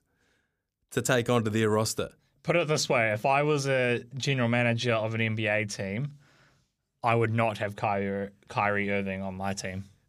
to take onto their roster? Put it this way, if I was a general manager of an NBA team I would not have Kyrie, Kyrie Irving on my team